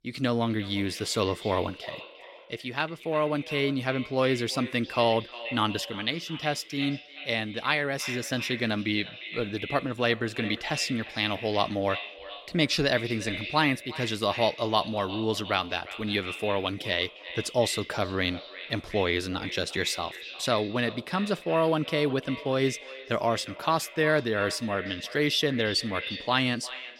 you can no longer use the solo 401k. If you have a 401k and you have employees, there's something called non-discrimination testing, and the IRS is essentially going to be, the Department of Labor is going to be testing your plan a whole lot more to make sure that everything's in compliance because there's a whole, a lot more rules around that when you have a 401k that's also covering employees and not just yourself. So when it becomes a 401k with employees, there are some costs there, there are some more administration, there is more compliance.